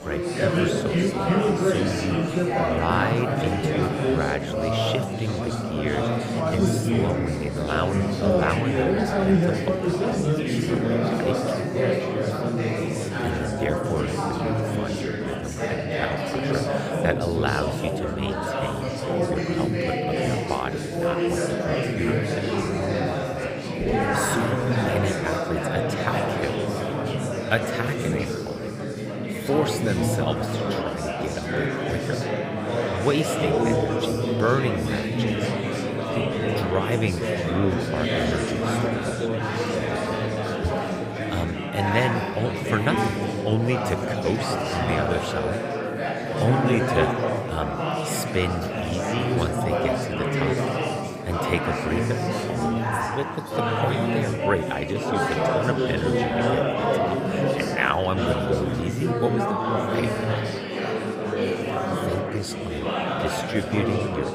rate ever so slightly. So you ride into it gradually shifting the gears and slowing and allowing, allowing the momentum of the hill to slow the bike. And then therefore for you to find your rhythm and pedal pressure that allows you to maintain your output of your body, not what the computer says. So many athletes attack hills, attack an incline, force themselves to try to get up it quicker, wasting energy, burning matches, driving through our energy stores, kilojoule, um, and then for nothing, only to coast on the other side, only to um, spin easy once they get to the top. And take a breather? No, that's what, what's the point there? Great, I just used a ton of energy to get to the top and now I'm gonna go easy. What was the why? Focus on distributing your